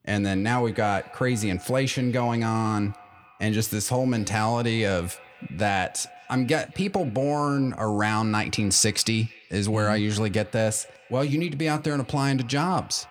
and then now we've got crazy inflation going on and just this whole mentality of that I'm get people born around 1960 is where mm-hmm. I usually get this well you need to be out there and applying to jobs